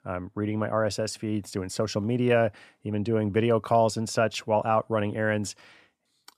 um, reading my RSS feeds, doing social media, even doing video calls and such while out running errands.